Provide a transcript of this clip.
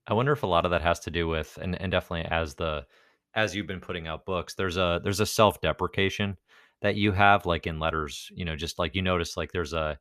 i wonder if a lot of that has to do with and and definitely as the as you've been putting out books there's a there's a self-deprecation that you have like in letters you know just like you notice like there's a